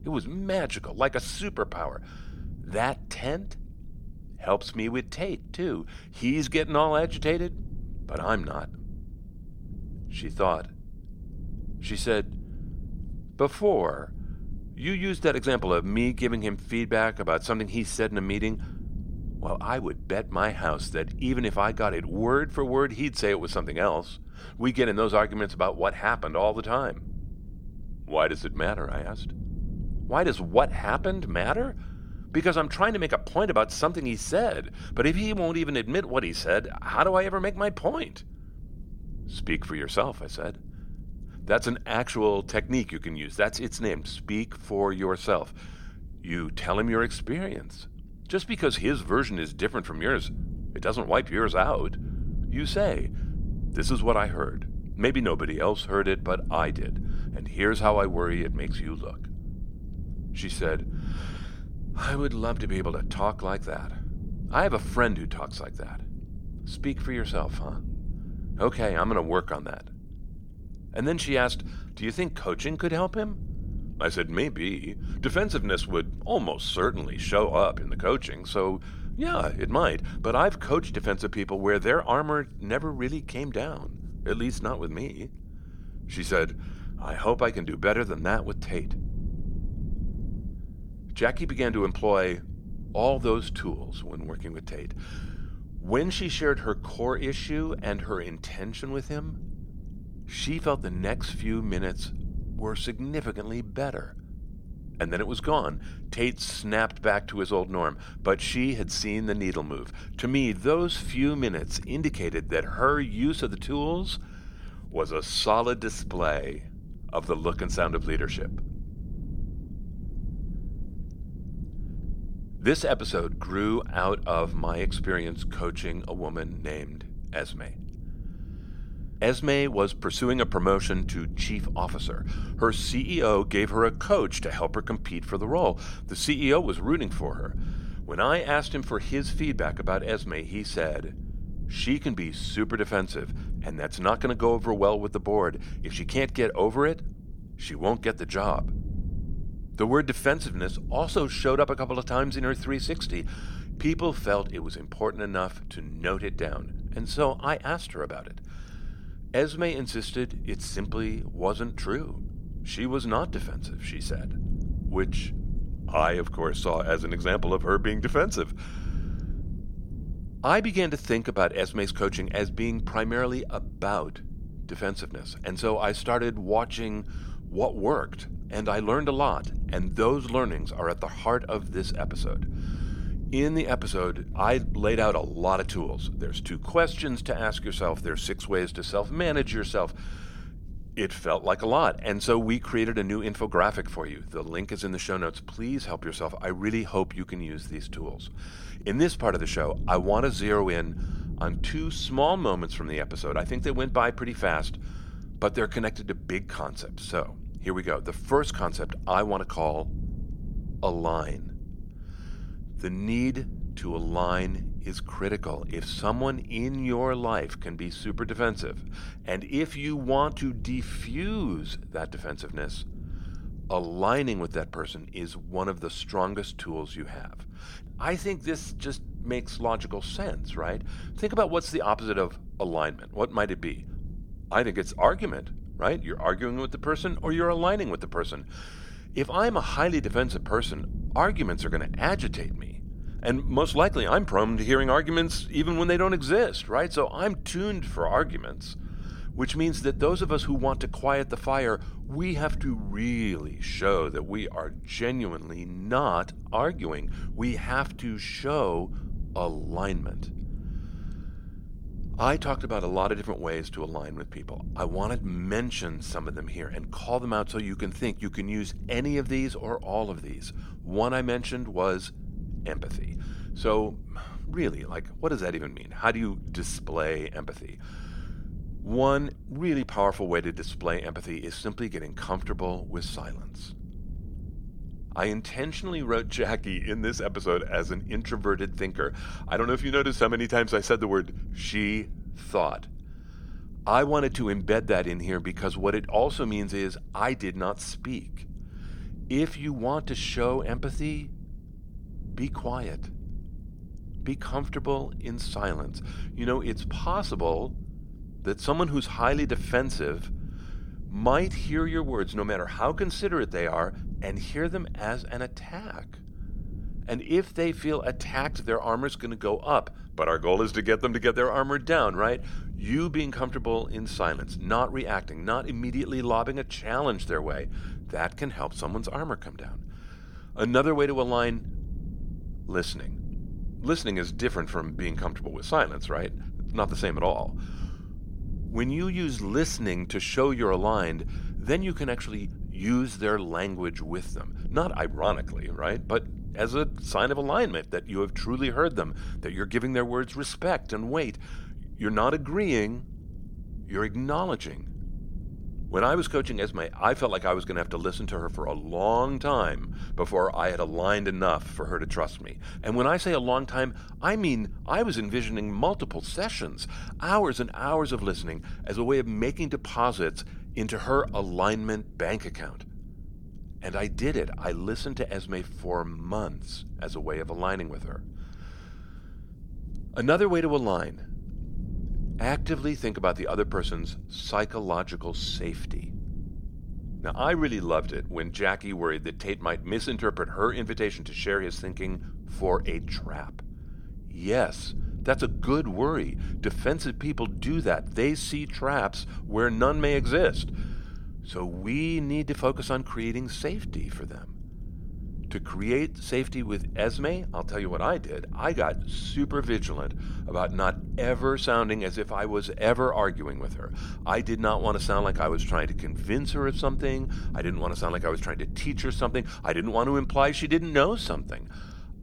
It was magical, like a superpower. That tent helps me with Tate, too. He's getting all agitated, but I'm not. She thought. She said, Before, you used that example of me giving him feedback about something he said in a meeting. Well, I would bet my house that even if I got it word for word, he'd say it was something else. We get in those arguments about what happened all the time. Why does it matter? I asked. Why does what happened matter? Because I'm trying to make a point about something he said. But if he won't even admit what he said, how do I ever make my point? Speak for yourself, I said. That's an actual technique you can use. That's its name. Speak for yourself. You tell him your experience. Just because his version is different from yours, it doesn't wipe yours out. You say, this is what I heard. Maybe nobody else heard it, but I did. And here's how I worry it makes you look. She said, I would love to be able to talk like that. I have a friend who talks like that. Speak for yourself, huh? Okay, I'm going to work on that. And then she asked, Do you think coaching could help him? I said, Maybe. Defensiveness would almost certainly show up in the coaching, so. Yeah, it might, but I've coached defensive people where their armor never really came down, at least not with me. She said, I hope I can do better than that with Tate. Jackie began to employ all those tools when working with Tate. When she shared her core issue and her intention with him, she felt the next few minutes were significantly better. And then it was gone. Tate snapped back to his old norm, but she had seen the needle move. To me, those few minutes indicated that her use of the tools was a solid display of the look and sound of leadership. This episode grew out of my experience coaching a woman named Esme. Esme was pursuing a promotion to chief officer. Her CEO gave her a coach to help her compete for the role. The CEO was rooting for her. When I asked him for his feedback about Esme, he said, She can be super defensive, and that's not going to go over well with the board. If she can't get over it, she won't get the job. The word defensiveness also showed up a couple of times in her 360. People felt it was important enough to note it down, and so I asked her about it. Esme insisted it simply wasn't true. She was not defensive, she said, which I, of course, saw as an example of her being defensive. I began to think about Esme's coaching as being primarily about defensiveness. And so I started watching what worked, and I learned a lot. And those learnings are at the heart of this episode. In the episode, I laid out a lot of tools. There's two questions to ask yourself, there's six ways to self manage yourself. It felt like a lot. And so we created a new infographic for you. The link is in the show notes. Please help yourself. I really hope you can use these tools. In this part of the show, I want to zero in on two small moments from the episode. I think they went by pretty fast, but they're connected to big concepts. So here we go. The first concept I want to call a line. The need to align is critical. If someone in your life can be super defensive, and if you want to defuse that defensiveness, aligning with that person is one of the strongest tools you have. I think this just makes logical sense, right? Think about what's the opposite of alignment. What might it be? I think it's argument, right? You're arguing with the person or you're aligning with the person. If I'm a highly defensive person, Arguments are going to agitate me. And most likely, I'm prone to hearing arguments even when they don't exist, right? So I'm tuned for arguments, which means that those of us who want to quiet the fire, we have to really show that we are genuinely not arguing. We have to show alignment. I talked about a lot of different ways to align with people. I wanted to mention some of them here and call them out so you can think you can use any of these or all of these. One I mentioned was empathy. So, really, like what does that even mean? How do you display empathy? One really powerful way to display empathy is simply getting comfortable with silence. I intentionally wrote Jackie in this episode as an introverted thinker. I don't know if you noticed how many times I said the word she thought. I wanted to embed that in here because what it also means is I did not speak. If you want to show empathy, be quiet. Be comfortable in silence. You know, it's possible that someone who's highly defensive might hear your words, no matter how considerate they are and hear them as an attack and if they feel attacked their armor's going to go up but our goal is to get them to get their armor down right you being comfortable in silence not reacting not immediately lobbing a challenge their way that can help someone's armor come down another way to align listening listening is different from being comfortable with silence right it's not the same at all when you use listening to show you're aligned then you can actually Use their language with them, not ironically, right? But as a sign of alignment that you have truly heard them, that you're giving their words respect and weight. You're not agreeing, you're acknowledging. When I was coaching Esme, I felt like I was going to have to listen to her for a long time before I had aligned enough for her to trust me. And when I say a long time, I mean I was envisioning multiple sessions, hours and hours of listening as a way of making deposits. Into her alignment bank account. And I did it. I listened to Esme for months as a way of aligning with her. Another way to align actively think about the other person's psychological safety. Now, I really loved it when Jackie worried that Tate might misinterpret her invitation to share his thinking for a trap. Yes. That's a good worry. Defensive people do that. They see traps where none may exist. So we need to focus on creating safety for them. To create safety with Esme, I'll tell you what I did. I got super vigilant about not ever sounding as if I was ever arguing with her. I did not want to sound like I was trying to convince her of something. I didn't want to sound like I was trying to teach her something. I didn't want to imply she didn't know something.